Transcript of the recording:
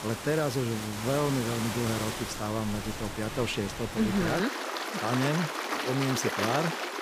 Ale teraz už veľmi, veľmi dlhé roky vstávam medzi to 5. a 6. prvýkrát. Mm-hmm. Stanem, omiem si tvár,